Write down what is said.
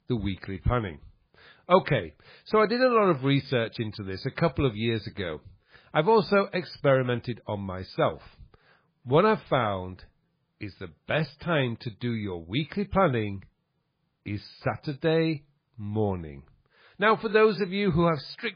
the weekly planning? Okay, so I did a lot of research into this a couple of years ago. I've also experimented on myself. What I've found is the best time to do your weekly planning is Saturday morning. Now, for those of you who have